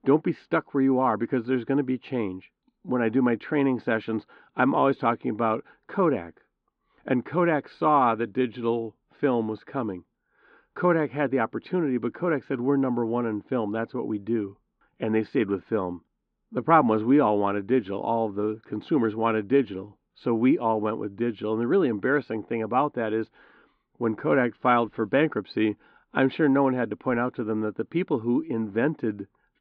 Don't be stuck where you are because there's going to be change. When I do my training sessions, I'm always talking about Kodak. And Kodak saw that digital film was coming. Kodak had the opportunity, but Kodak said, We're number one in film. That's what we do. And they stayed with film. The problem was, we all wanted digital. All of the consumers wanted digital. So we all went with digital. And the really embarrassing thing about that is, when Kodak filed for bankruptcy, I'm sure no one had to point out to them that the people who invented